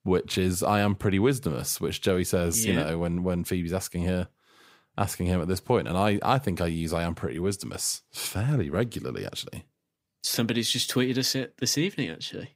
which is "I am pretty wisdomous," which Joey says. Yeah. You know, when when Phoebe's asking her asking him at this point, and I I think I use "I am pretty wisdomous" fairly regularly, actually. Somebody's just tweeted us it this evening. Actually,